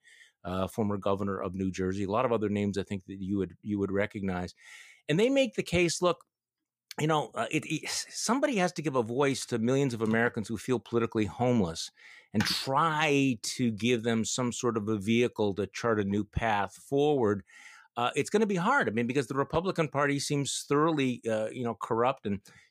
uh, former governor of New Jersey, a lot of other names I think that you would you would recognize, and they make the case look. You know, uh, it, it, somebody has to give a voice to millions of Americans who feel politically homeless, and try to give them some sort of a vehicle to chart a new path forward. Uh, it's going to be hard. I mean, because the Republican Party seems thoroughly, uh, you know, corrupt, and